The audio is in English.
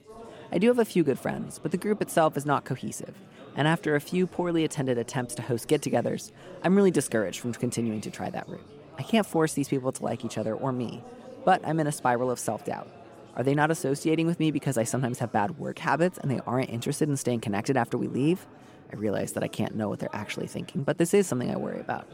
I do have a few good friends, but the group itself is not cohesive. And after a few poorly attended attempts to host get togethers, I'm really discouraged from continuing to try that route. I can't force these people to like each other or me, but I'm in a spiral of self doubt. Are they not associating with me because I sometimes have bad work habits and they aren't interested in staying connected after we leave? I realize that I can't know what they're actually thinking, but this is something I worry about.